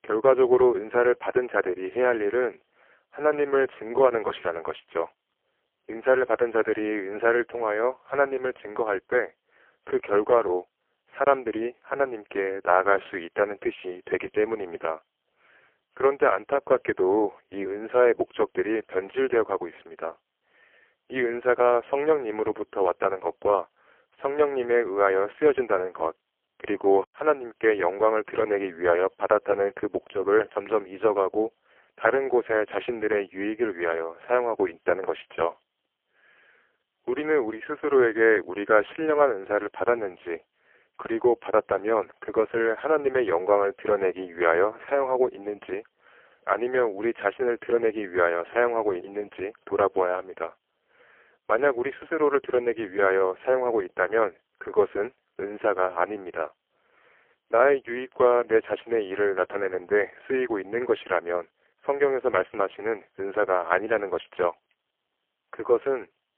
결과적으로 은사를 받은 자들이 해야 할 일은 하나님을 증거하는 것이라는 것이죠. 은사를 받은 자들이 은사를 통하여 하나님을 증거할 때그 결과로 사람들이 하나님께 나아갈 수 있다는 뜻이 되기 때문입니다. 그런데 안타깝게도 이 은사의 목적들이 변질되어 가고 있습니다. 이 은사가 성령님으로부터 왔다는 것과 성령님에 의하여 쓰여진다는 것, 그리고 하나님께 영광을 드러내기 위하여 받았다는 그 목적을 점점 잊어가고 다른 곳에 자신들의 유익을 위하여 사용하고 있다는 것이죠. 우리는 우리 스스로에게 우리가 신령한 은사를 받았는지, 그리고 받았다면 그것을 하나님의 영광을 드러내기 위하여 사용하고 있는지 아니면 우리 자신을 드러내기 위하여 사용하고 있는지 돌아보아야 합니다. 만약 우리 스스로를 드러내기 위하여 사용하고 있다면 그것은 은사가 아닙니다. 나의 유익과 내 자신의 일을 나타내는 데 쓰이고 있는 것이라면 성경에서 말씀하시는 은사가 아니라는 것이죠. 그것은